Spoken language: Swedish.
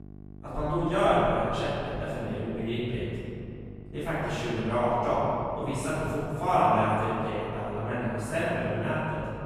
Att man då gör på det här sättet är för mig obegripligt. Det är faktiskt 2018 och vissa tror fortfarande att det är okej okay att behandla människor sämre över nätet